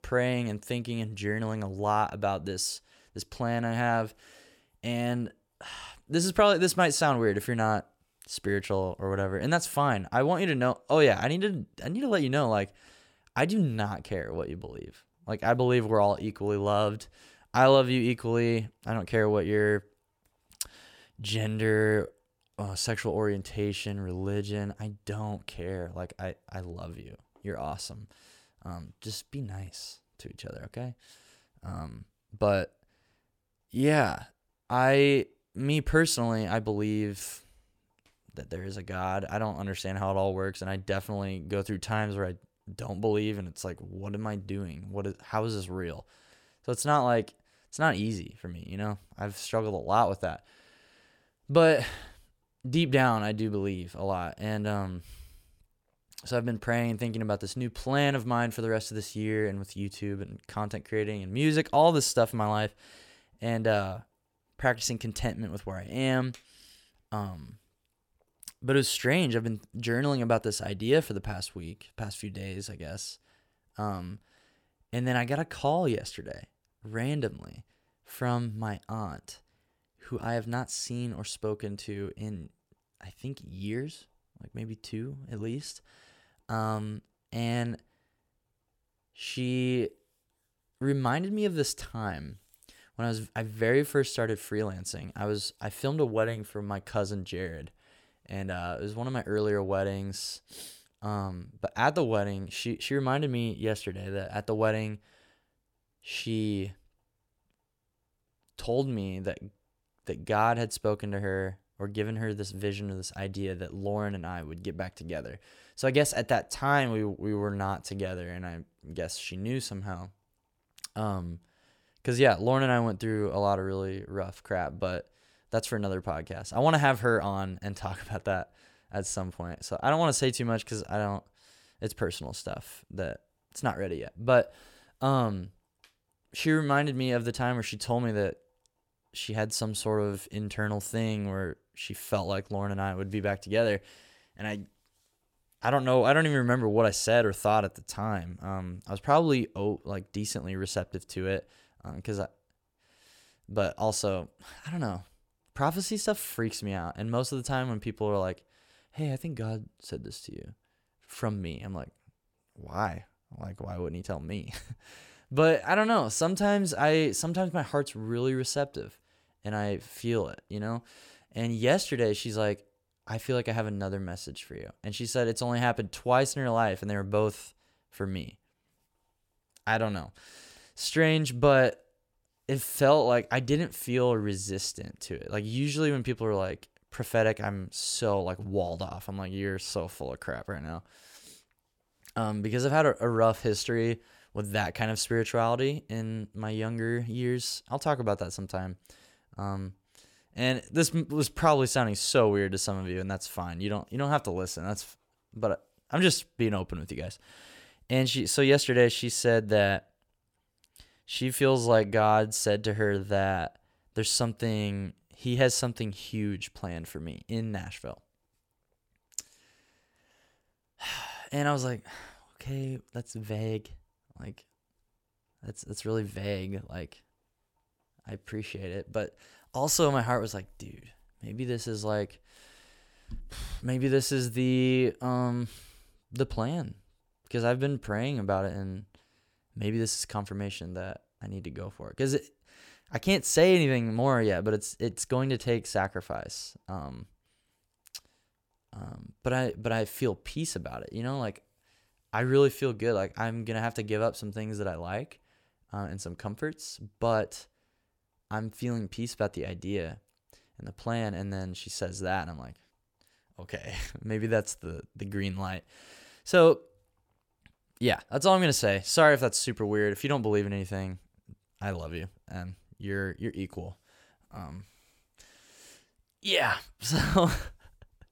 praying and thinking and journaling a lot about this this plan I have and this is probably this might sound weird if you're not spiritual or whatever and that's fine I want you to know oh yeah I need to I need to let you know like I do not care what you believe like I believe we're all equally loved I love you equally I don't care what you're gender, uh, sexual orientation, religion I don't care like I, I love you you're awesome. Um, just be nice to each other okay um, but yeah, I me personally I believe that there is a God I don't understand how it all works and I definitely go through times where I don't believe and it's like what am I doing what is how is this real? So it's not like it's not easy for me you know I've struggled a lot with that. But deep down, I do believe a lot. And um, so I've been praying and thinking about this new plan of mine for the rest of this year and with YouTube and content creating and music, all this stuff in my life, and uh, practicing contentment with where I am. Um, but it was strange. I've been journaling about this idea for the past week, past few days, I guess. Um, and then I got a call yesterday, randomly, from my aunt. Who I have not seen or spoken to in, I think years, like maybe two at least, um, and she reminded me of this time when I was when I very first started freelancing. I was I filmed a wedding for my cousin Jared, and uh, it was one of my earlier weddings. Um, but at the wedding, she she reminded me yesterday that at the wedding, she told me that that god had spoken to her or given her this vision or this idea that Lauren and I would get back together. So I guess at that time we we were not together and I guess she knew somehow. Um cuz yeah, Lauren and I went through a lot of really rough crap, but that's for another podcast. I want to have her on and talk about that at some point. So I don't want to say too much cuz I don't it's personal stuff that it's not ready yet. But um she reminded me of the time where she told me that she had some sort of internal thing where she felt like lauren and i would be back together and i I don't know i don't even remember what i said or thought at the time um, i was probably oh, like decently receptive to it because um, i but also i don't know prophecy stuff freaks me out and most of the time when people are like hey i think god said this to you from me i'm like why like why wouldn't he tell me But I don't know. Sometimes I, sometimes my heart's really receptive, and I feel it, you know. And yesterday, she's like, "I feel like I have another message for you." And she said it's only happened twice in her life, and they were both for me. I don't know. Strange, but it felt like I didn't feel resistant to it. Like usually when people are like prophetic, I'm so like walled off. I'm like, "You're so full of crap right now," um, because I've had a, a rough history. With that kind of spirituality in my younger years I'll talk about that sometime um, and this was probably sounding so weird to some of you and that's fine you don't you don't have to listen that's but I, I'm just being open with you guys and she so yesterday she said that she feels like God said to her that there's something he has something huge planned for me in Nashville and I was like okay that's vague. Like, that's that's really vague. Like, I appreciate it, but also my heart was like, dude, maybe this is like, maybe this is the um, the plan, because I've been praying about it, and maybe this is confirmation that I need to go for it. Cause it, I can't say anything more yet, but it's it's going to take sacrifice. Um, um, but I but I feel peace about it. You know, like. I really feel good. Like I'm gonna have to give up some things that I like, uh, and some comforts, but I'm feeling peace about the idea and the plan. And then she says that, and I'm like, okay, maybe that's the, the green light. So, yeah, that's all I'm gonna say. Sorry if that's super weird. If you don't believe in anything, I love you, and you're you're equal. Um, yeah. So.